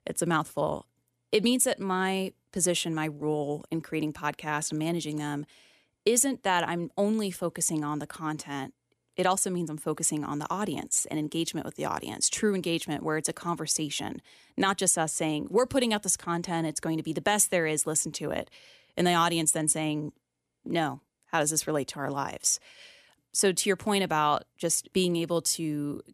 it's a mouthful. It means that my position, my role in creating podcasts and managing them, isn't that I'm only focusing on the content. It also means I'm focusing on the audience and engagement with the audience, true engagement, where it's a conversation, not just us saying, "We're putting out this content. it's going to be the best there is. Listen to it." And the audience then saying, "No, how does this relate to our lives?" So to your point about just being able to